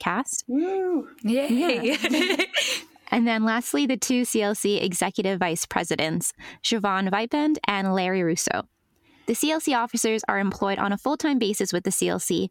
Woo. Yay. and then lastly, the two CLC Executive Vice Presidents, Siobhan Vipend and Larry Russo. The CLC officers are employed on a full time basis with the CLC